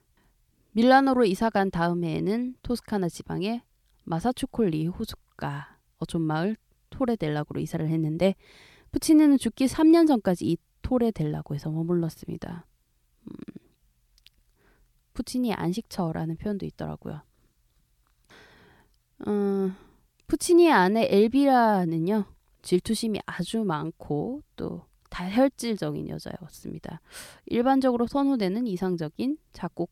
밀라노로 이사 간 다음해에는 토스카나 지방의 마사추콜리 호숫가 어촌 마을 토레델라고로 이사를 했는데, 푸치니는 죽기 3년 전까지 이 토레델라고에서 머물렀습니다. 푸치니의 안식처라는 표현도 있더라고요. 음. 어, 푸치니의 아내 엘비라는요. 질투심이 아주 많고 또 다혈질적인 여자였습니다. 일반적으로 선호되는 이상적인